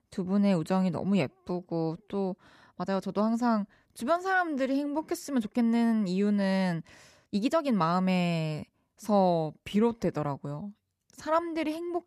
두 분의 우정이 너무 예쁘고 또. 맞아요. 저도 항상 주변 사람들이 행복했으면 좋겠는 이유는 이기적인 마음에서 비롯되더라고요. 사람들이